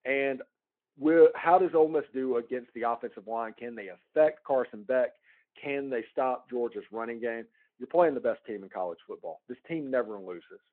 and we're, how does Ole Miss do against the offensive line? Can they affect Carson Beck? Can they stop Georgia's running game? You're playing the best team in college football. This team never loses.